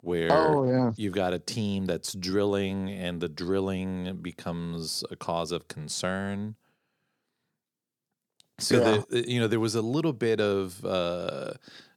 where oh, yeah. you've got a team that's drilling, and the drilling becomes a cause of concern. So yeah. the, you know there was a little bit of. Uh,